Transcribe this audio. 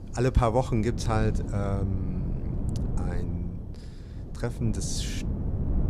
Alle paar Wochen gibt es halt ähm, ein Treffen des